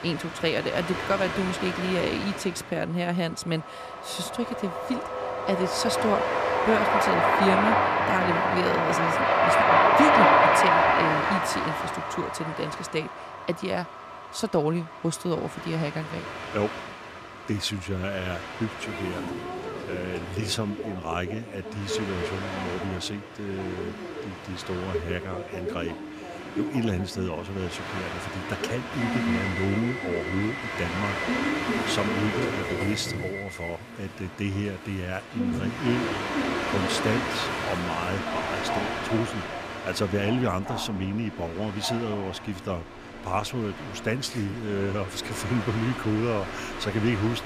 1, 2, 3. Og, det, og det, kan godt være, at du måske ikke lige er IT-eksperten her, Hans, men synes du ikke, at det er vildt, at det er så stort børsnoteret firma, der har leveret, altså vi snakker virkelig vital øh, IT-infrastruktur til den danske stat, at de er så dårligt rustet over for de her hackerangreb? Jo, det synes jeg er dybt chokerende. Uh, ligesom en række af de situationer, hvor vi har set uh, de, de store hackerangreb, jo et eller andet sted også har været chokerende, fordi der kan ikke være nogen overhovedet i Danmark, som ikke er bevidst over for, at uh, det her det er en reel konstant og meget, meget stor trussel. Altså, ved alle vi andre som er inde i borgere. Vi sidder jo og skifter password ustandsligt øh, og skal finde på nye koder, og så kan vi ikke huske